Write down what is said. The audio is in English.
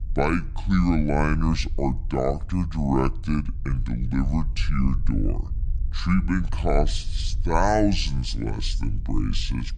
bite clear aligners are doctor directed and delivered to your door treatment costs thousands less than braces